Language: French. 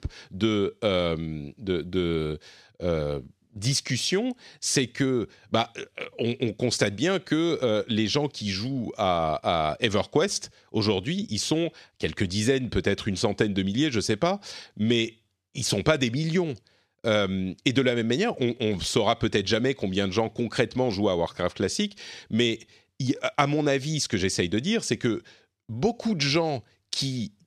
de euh, de de euh, Discussion, c'est que bah, on, on constate bien que euh, les gens qui jouent à, à EverQuest aujourd'hui, ils sont quelques dizaines, peut-être une centaine de milliers, je ne sais pas, mais ils sont pas des millions. Euh, et de la même manière, on ne saura peut-être jamais combien de gens concrètement jouent à Warcraft classique, mais à mon avis, ce que j'essaye de dire, c'est que beaucoup de gens qui.